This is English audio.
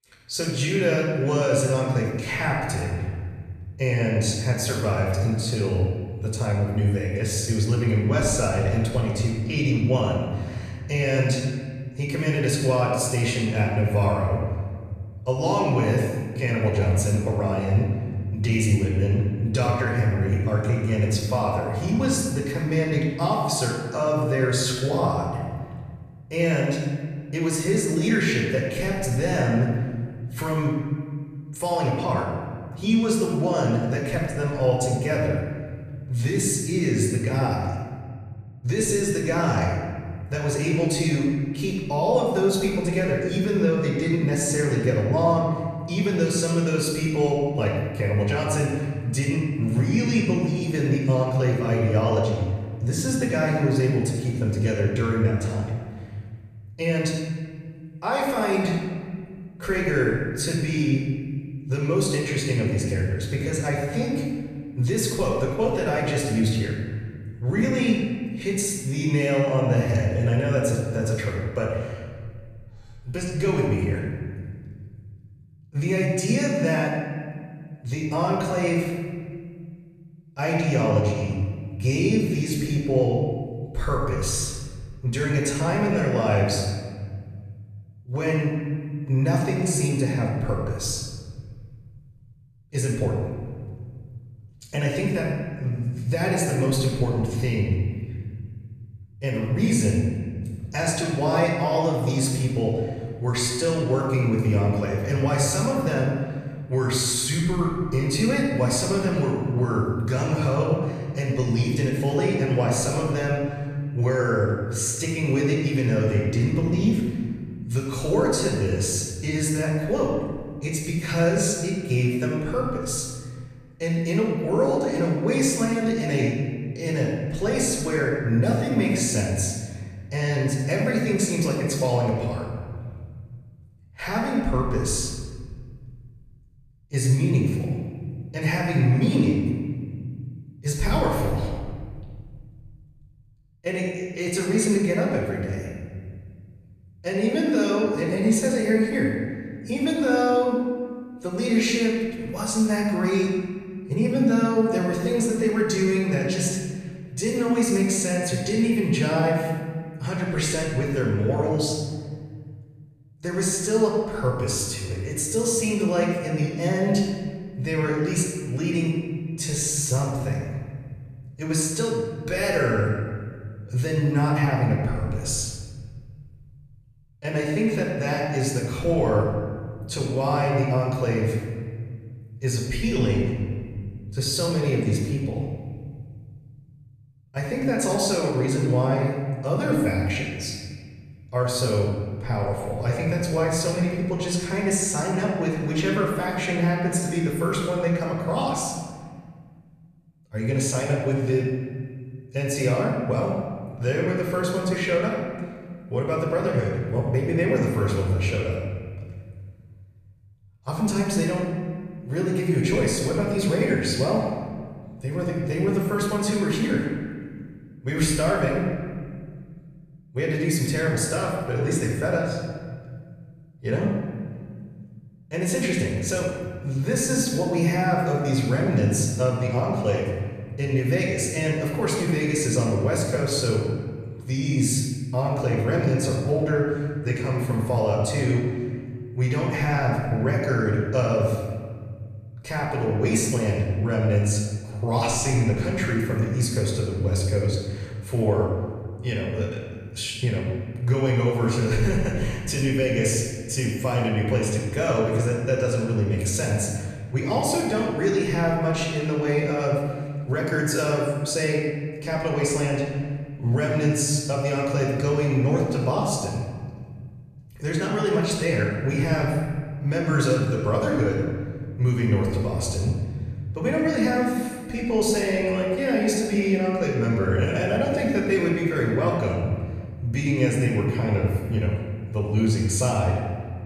So Judah was an Enclave captain and had survived until the time of New Vegas. He was living in Westside in 2281 and he commanded a squad stationed at Navarro along with. Cannibal Johnson, Orion, Daisy Whitman, Dr. Henry, Arcade Ganon's father. He was the commanding officer of their squad. And it was his leadership that kept them from falling apart. He was the one that kept them all together. This is the guy. This is the guy that was able to keep all of those people together, even though they didn't necessarily get along. Even though some of those people, like Cannibal Johnson, didn't really believe in the Enclave ideology, this is the guy who was able to keep them together during that time. And I find Krager to be the most interesting of these characters because I think this quote—the quote that I just used here—really hits the nail on the head. And I know that's a that's a trope, but just go with me here. The idea that the Enclave ideology gave these people purpose during a time in their lives when nothing seemed to have purpose is important. And I think that that is the most important thing and reason as to why all of these people were still working with the enclave and why some of them were super into it, why some of them were were gung ho and believed in it fully and why some of them were sticking with it even though they didn't believe the core to this is that quote. It's because it gave them purpose. And in a world in a wasteland in a in a place where nothing makes sense and everything seems like it's falling apart Having purpose is meaningful and having meaning is powerful, and it, it's a reason to get up every day. And even though, and, and he says it right here even though the leadership wasn't that great, and even though there were things that they were doing that just didn't always make sense or didn't even jive 100% with their morals there was still a purpose to it. It still seemed like in the end they were at least leading to something. It was still better than not having a purpose. And I think that that is the core to why the enclave is appealing to so many of these people. I think that's also a reason why other factions are so Powerful. I think that's why so many people just kind of sign up with whichever faction happens to be the first one they come across. Are you gonna sign up with the NCR? Well, they were the first ones who showed up. What about the Brotherhood? Well, maybe they were the first ones that showed up. Oftentimes they don't really give you a choice. What about these Raiders? Well, they were the, they were the first ones who were here. We were starving. We had to do some terrible stuff, but at least they fed us, you know? And it's interesting. So, this is what we have of these remnants of the Enclave in New Vegas. And of course, New Vegas is on the west coast, so these Enclave remnants are older. They come from Fallout 2. We don't have record of capital wasteland remnants crossing the country from the east coast to the west coast for you know, uh, sh- you know, going over to to New Vegas to find a new place to go, because that, that doesn't really make sense. We also don't really have much in the way of records of, say, Capital Wasteland remnants of the enclave going north to Boston. There's not really much there. We have members of the Brotherhood moving north to Boston but we don't really have people saying like yeah i used to be an enclave member and i don't think that they would be very welcome being as they were kind of you know the losing side